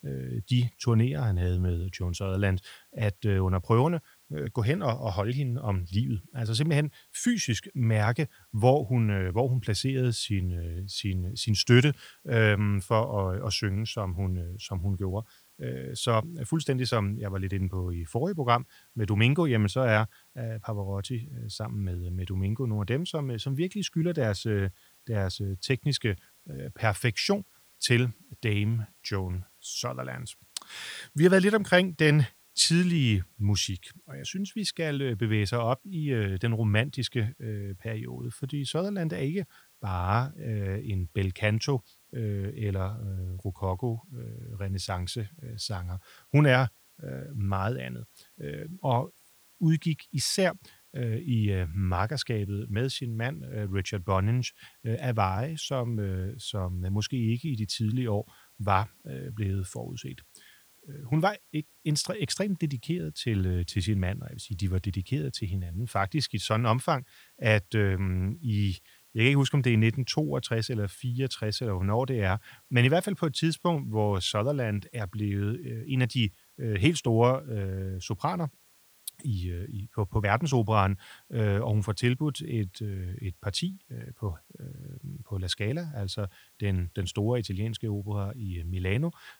de turnerer, han havde med John Sutherland, at under prøverne gå hen og holde hende om livet. Altså simpelthen fysisk mærke, hvor hun, hvor hun placerede sin, sin, sin støtte øh, for at, at synge, som hun, som hun gjorde. Så fuldstændig som jeg var lidt inde på i forrige program med Domingo, jamen så er Pavarotti sammen med med Domingo nogle af dem, som, som virkelig skylder deres, deres tekniske perfektion til Dame Joan Sutherland. Vi har været lidt omkring den tidlige musik, og jeg synes, vi skal bevæge sig op i den romantiske periode, fordi Sutherland er ikke bare en belcanto eller rococo sanger. Hun er meget andet og udgik især i markerskabet med sin mand, Richard Bonnins af veje, som, som måske ikke i de tidlige år var blevet forudset. Hun var ekstremt dedikeret til, til sin mand, og jeg vil sige, de var dedikeret til hinanden, faktisk i sådan en omfang, at øhm, i, jeg kan ikke huske om det er 1962 eller 64, eller hvornår det er, men i hvert fald på et tidspunkt, hvor Sutherland er blevet en af de helt store øh, sopraner. I, i, på, på verdensopereren, øh, og hun får tilbudt et, øh, et parti øh, på, øh, på La Scala, altså den, den store italienske opera i Milano, øh,